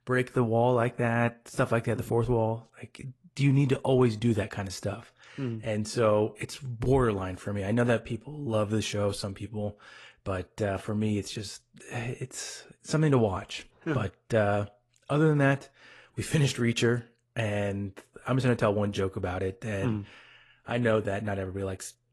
break the wall like that? Stuff like that, the fourth wall, like, do you need to always do that kind of stuff? Mm. And so it's borderline for me. I know that people love the show, some people, but uh, for me, it's just it's something to watch. Huh. But uh, other than that, we finished Reacher, and I'm just going to tell one joke about it. And mm. I know that not everybody likes